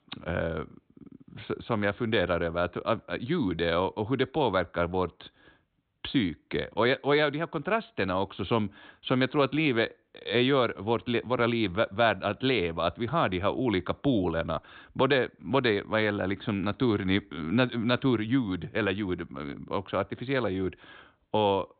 Uh, som jag funderar över, att, att, att ljudet och, och hur det påverkar vårt psyke. Och, och jag, de här kontrasterna också som, som jag tror att livet är, gör vårt, våra liv värda att leva, att vi har de här olika polerna, både, både vad gäller liksom naturni, nat, naturljud, eller ljud, också artificiella ljud,